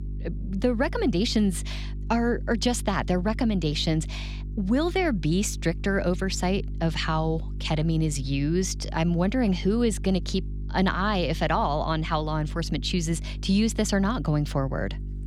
The recommendations. Are just that, their recommendations. Will there be stricter oversight of how ketamine is used? I'm wondering who is going to keep an eye, if at all, on how law enforcement chooses to use this or not going forward?